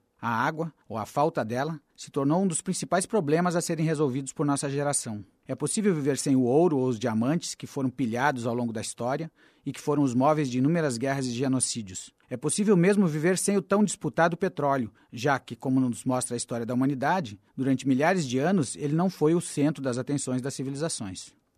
A água, ou a falta dela, se tornou um dos principais problemas a serem resolvidos por nossa geração. É possível viver sem o ouro ou os diamantes, que foram pilhados ao longo da história e que foram os móveis de inúmeras guerras e genocídios. É possível mesmo viver sem o tão disputado petróleo, já que, como nos mostra a história da humanidade, durante milhares de anos ele não foi o centro das atenções das civilizações.